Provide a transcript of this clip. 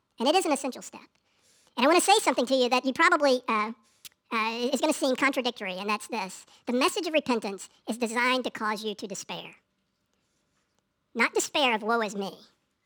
And it is an essential step. And I want to say something to you that you probably uh, uh, is going to seem contradictory, and that's this. The message of repentance is designed to cause you to despair. Not despair of woe is me,